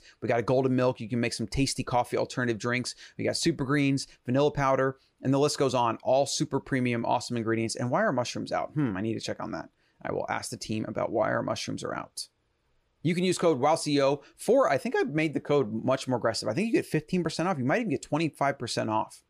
We got a golden milk. You can make some tasty coffee alternative drinks. We got super greens, vanilla powder, and the list goes on. All super premium, awesome ingredients. And why are mushrooms out? Hmm, I need to check on that. I will ask the team about why our mushrooms are out. You can use code Co for, I think I've made the code much more aggressive. I think you get 15% off. You might even get 25% off.